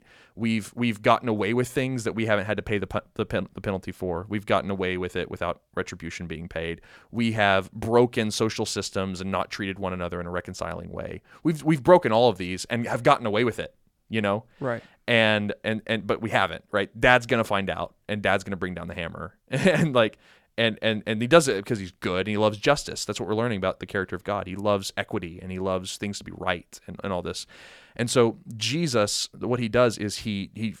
We've we've gotten away with things that we haven't had to pay the, pe- the, pen- the penalty for. We've gotten away with it without retribution being paid. We have broken social systems and not treated one another in a reconciling way. have we've, we've broken all of these and have gotten away with it you know right and and and but we haven't right dad's gonna find out and dad's gonna bring down the hammer and like and and and he does it because he's good and he loves justice that's what we're learning about the character of god he loves equity and he loves things to be right and, and all this and so jesus what he does is he he